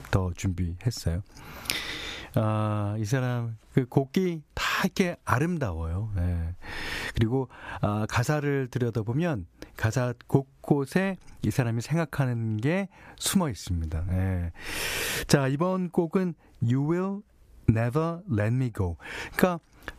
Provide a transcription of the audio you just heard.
준비했어요. 아이 어, 사람 그 곡기 꽤 아름다워요. 예. 그리고, 아, 가사를 들여다보면, 가사 곳곳에 이 사람이 생각하는 게 숨어 있습니다. 예. 자, 이번 곡은 You will never let me go. 그러니까,